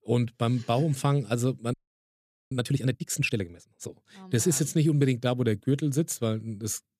Und beim Bauchumfang, also natürlich an der dicksten Stelle gemessen. So, Normal. das ist jetzt nicht unbedingt da, wo der Gürtel sitzt, weil es